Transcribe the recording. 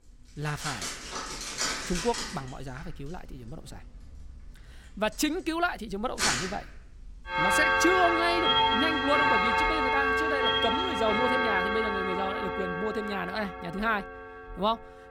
là phải Trung Quốc bằng mọi giá phải cứu lại thị trường bất động sản và chính cứu lại thị trường bất động sản như vậy nó sẽ chưa ngay được nhanh được luôn đâu bởi vì trước bây giờ người ta trước đây là cấm người giàu mua thêm nhà thì bây giờ người người giàu lại được quyền mua thêm nhà nữa này nhà thứ hai đúng không